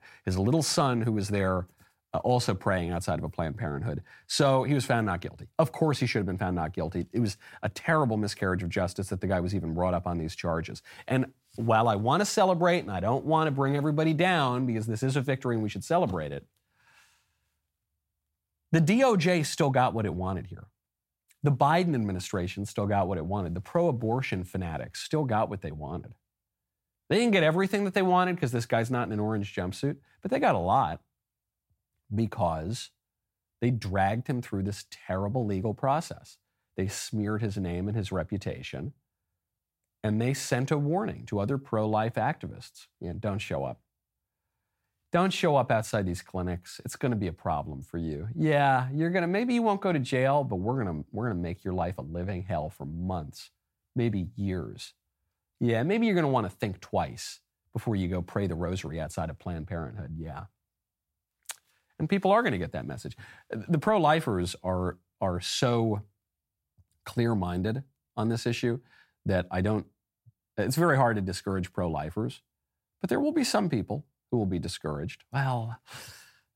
his little son who was there also praying outside of a planned parenthood so he was found not guilty of course he should have been found not guilty it was a terrible miscarriage of justice that the guy was even brought up on these charges and while i want to celebrate and i don't want to bring everybody down because this is a victory and we should celebrate it the doj still got what it wanted here the biden administration still got what it wanted the pro-abortion fanatics still got what they wanted they didn't get everything that they wanted because this guy's not in an orange jumpsuit but they got a lot because they dragged him through this terrible legal process they smeared his name and his reputation and they sent a warning to other pro-life activists yeah, don't show up don't show up outside these clinics it's going to be a problem for you yeah you're going to maybe you won't go to jail but we're going to we're going to make your life a living hell for months maybe years yeah maybe you're going to want to think twice before you go pray the rosary outside of Planned Parenthood yeah and people are going to get that message. The pro-lifers are, are so clear-minded on this issue that I don't it's very hard to discourage pro-lifers. But there will be some people who will be discouraged. Well,